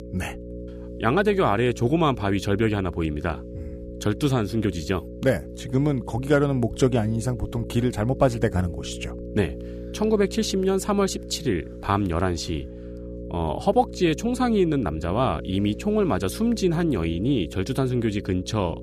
네. 양화대교 아래에 조그마한 바위 절벽이 하나 보입니다. 음. 절두산 순교지죠. 네. 지금은 거기 가려는 목적이 아닌 이상 보통 길을 잘못 빠질 때 가는 곳이죠. 네. 1970년 3월 17일 밤 11시 어, 허벅지에 총상이 있는 남자와 이미 총을 맞아 숨진 한 여인이 절두산 순교지